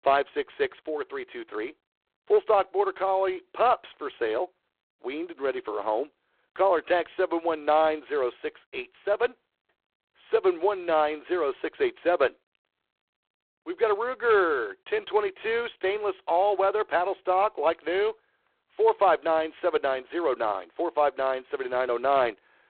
566 4323. Full stock border collie pups for sale. Weaned and ready for a home. Call or text 719 0687. 719 0687. We've got a Ruger 1022 stainless all weather paddle stock like new. 459 7909. 459 7909.